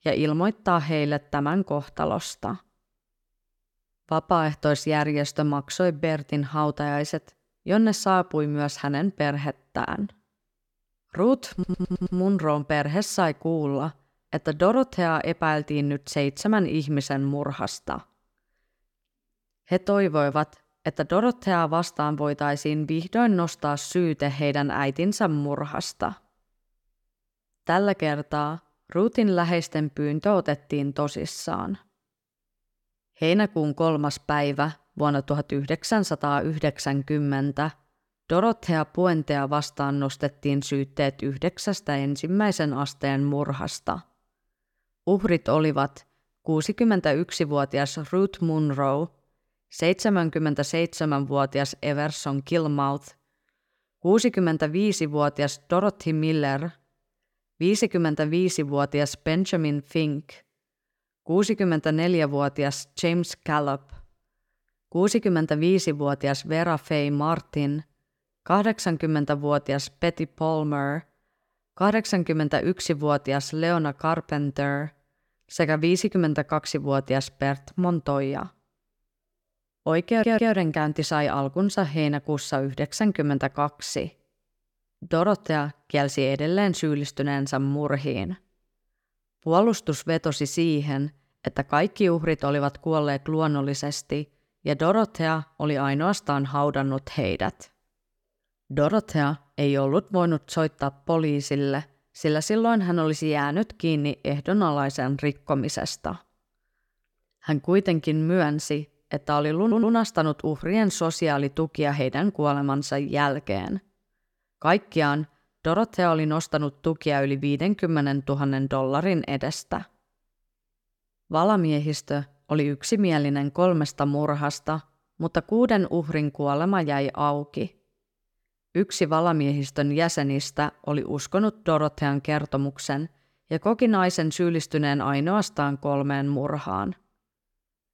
ja ilmoittaa heille tämän kohtalosta. Vapaaehtoisjärjestö maksoi Bertin hautajaiset, jonne saapui myös hänen perhettään. Ruth Munron perhe sai kuulla, että Dorothea epäiltiin nyt seitsemän ihmisen murhasta. He toivoivat, että Dorothea vastaan voitaisiin vihdoin nostaa syyte heidän äitinsä murhasta. Tällä kertaa Ruutin läheisten pyyntö otettiin tosissaan. Heinäkuun kolmas päivä vuonna 1990 Dorothea Puentea vastaan nostettiin syytteet yhdeksästä ensimmäisen asteen murhasta. Uhrit olivat 61-vuotias Ruth Munro 77-vuotias Everson Kilmouth, 65-vuotias Dorothy Miller, 55-vuotias Benjamin Fink, 64-vuotias James Callop, 65-vuotias Vera Faye Martin, 80-vuotias Betty Palmer, 81-vuotias Leona Carpenter sekä 52-vuotias Bert Montoya. Oikeudenkäynti sai alkunsa heinäkuussa 1992. Dorothea kielsi edelleen syyllistyneensä murhiin. Puolustus vetosi siihen, että kaikki uhrit olivat kuolleet luonnollisesti ja Dorothea oli ainoastaan haudannut heidät. Dorothea ei ollut voinut soittaa poliisille, sillä silloin hän olisi jäänyt kiinni ehdonalaisen rikkomisesta. Hän kuitenkin myönsi, että oli lunastanut uhrien sosiaalitukia heidän kuolemansa jälkeen. Kaikkiaan Dorothea oli nostanut tukia yli 50 000 dollarin edestä. Valamiehistö oli yksimielinen kolmesta murhasta, mutta kuuden uhrin kuolema jäi auki. Yksi valamiehistön jäsenistä oli uskonut Dorothean kertomuksen ja kokinaisen syyllistyneen ainoastaan kolmeen murhaan.